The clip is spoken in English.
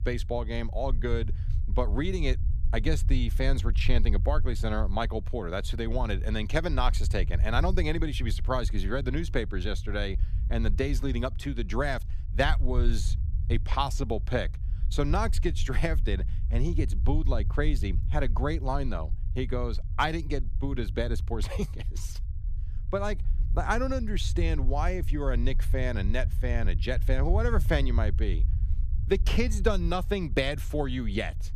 baseball game, all good. But reading it, I guess the fans were chanting at Barkley Center, Michael Porter. That's who they wanted. And then Kevin Knox is taken. And I don't think anybody should be surprised because you read the newspapers yesterday and the days leading up to the draft, that was a possible pick. So Knox gets drafted and he gets booed like crazy. Had a great line though. He goes, "I didn't get booed as bad as Porzingis." But like, I don't understand why. If you are a Nick fan, a Net fan, a Jet fan, whatever fan you might be, the kid's done nothing bad for you yet.